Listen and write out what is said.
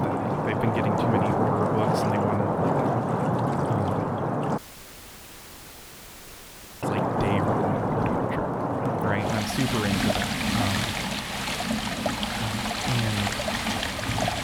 that like they've been getting too many horror books and they want to like um, is like day ruiner literature right And I'm super into that. Um, uh, and